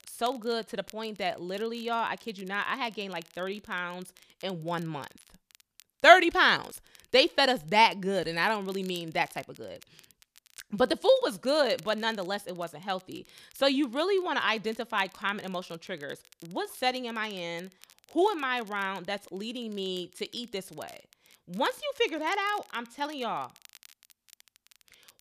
so good to the point that literally y'all, I kid you not, I had gained like 30 pounds in 1 month. 30 pounds. They fed us that good, and I don't really mean that type of good. But the food was good, but nonetheless it wasn't healthy. So you really want to identify common emotional triggers. What setting am I in? Who am I around that's leading me to eat this way? Once you figure that out, I'm telling y'all